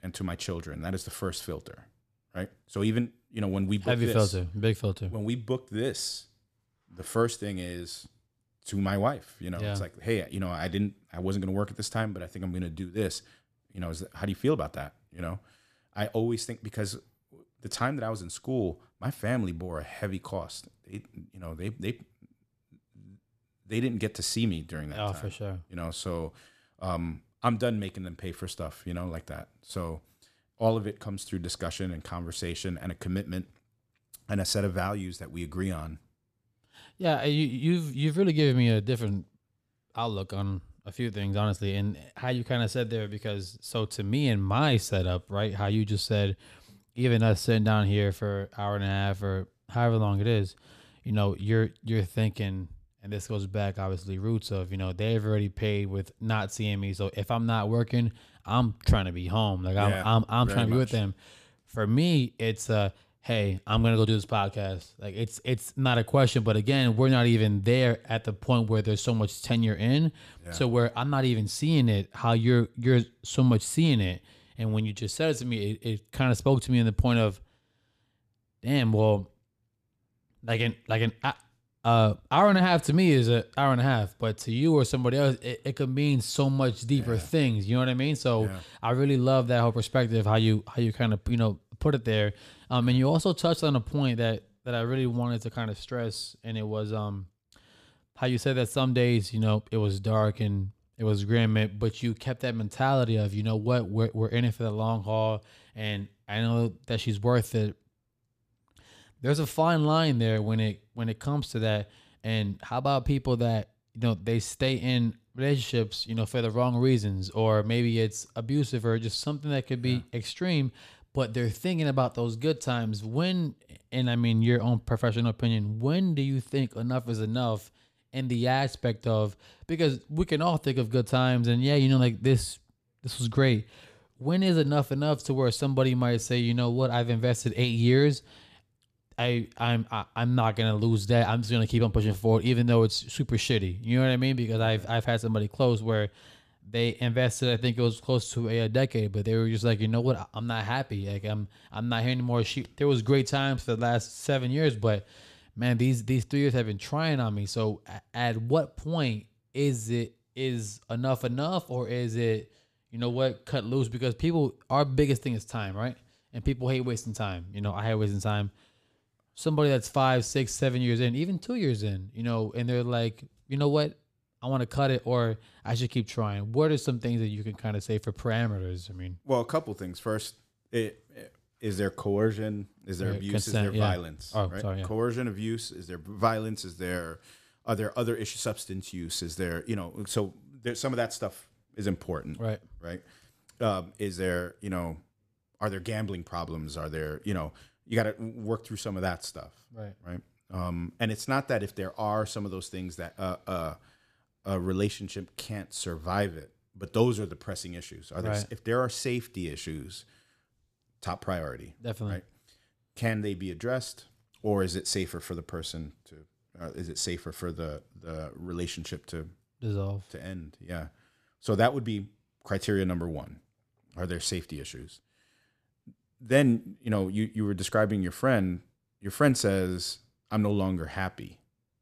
and to my children? That is the first filter, right? So even you know when we book heavy this, filter big filter when we book this, the first thing is to my wife. You know, yeah. it's like, hey, you know, I didn't, I wasn't gonna work at this time, but I think I'm gonna do this. You know, is that, how do you feel about that? You know, I always think because the time that I was in school, my family bore a heavy cost. They, you know, they they they didn't get to see me during that. Oh, time, for sure. You know, so. um I'm done making them pay for stuff, you know, like that. So, all of it comes through discussion and conversation and a commitment and a set of values that we agree on. Yeah, you, you've you've really given me a different outlook on a few things, honestly. And how you kind of said there, because so to me and my setup, right? How you just said, even us sitting down here for hour and a half or however long it is, you know, you're you're thinking. And this goes back, obviously, roots of you know they've already paid with not seeing me. So if I'm not working, I'm trying to be home, like I'm, yeah, I'm, I'm trying to be much. with them. For me, it's a uh, hey, I'm gonna go do this podcast. Like it's it's not a question, but again, we're not even there at the point where there's so much tenure in. Yeah. So where I'm not even seeing it, how you're you're so much seeing it, and when you just said it to me, it, it kind of spoke to me in the point of, damn, well, like an like an. I, uh, hour and a half to me is an hour and a half but to you or somebody else it, it could mean so much deeper yeah. things you know what i mean so yeah. i really love that whole perspective how you how you kind of you know put it there Um, and you also touched on a point that that i really wanted to kind of stress and it was um how you said that some days you know it was dark and it was grim but you kept that mentality of you know what we're, we're in it for the long haul and i know that she's worth it there's a fine line there when it when it comes to that and how about people that you know they stay in relationships you know for the wrong reasons or maybe it's abusive or just something that could be yeah. extreme but they're thinking about those good times when and I mean your own professional opinion when do you think enough is enough in the aspect of because we can all think of good times and yeah you know like this this was great when is enough enough to where somebody might say you know what I've invested 8 years I, I'm I, I'm not gonna lose that I'm just gonna keep on pushing forward Even though it's super shitty You know what I mean Because I've, I've had somebody close Where they invested I think it was close to a, a decade But they were just like You know what I'm not happy Like I'm I'm not here anymore There was great times For the last seven years But man these, these three years Have been trying on me So at what point Is it Is enough enough Or is it You know what Cut loose Because people Our biggest thing is time Right And people hate wasting time You know I hate wasting time somebody that's five six seven years in even two years in you know and they're like you know what i want to cut it or i should keep trying what are some things that you can kind of say for parameters i mean well a couple things first it, it, is there coercion is there yeah, abuse consent, is there yeah. violence oh, Right. Sorry, yeah. coercion Abuse? is there violence is there are there other issues substance use is there you know so there's some of that stuff is important right right um, is there you know are there gambling problems are there you know you got to work through some of that stuff. Right. Right. Um, and it's not that if there are some of those things that uh, uh, a relationship can't survive it, but those are the pressing issues. Are there, right. If there are safety issues, top priority. Definitely. Right? Can they be addressed or is it safer for the person to, uh, is it safer for the, the relationship to dissolve, to end? Yeah. So that would be criteria number one. Are there safety issues? Then you know you you were describing your friend. Your friend says, "I'm no longer happy."